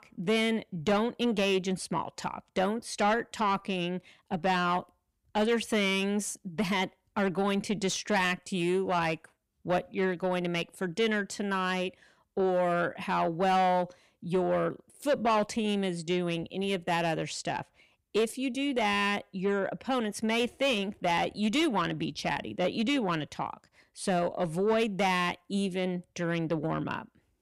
then don't engage in small talk. Don't start talking about other things that are going to distract you, like what you're going to make for dinner tonight, or how well your football team is doing, any of that other stuff. If you do that, your opponents may think that you do want to be chatty, that you do want to talk. So avoid that even during the warm up.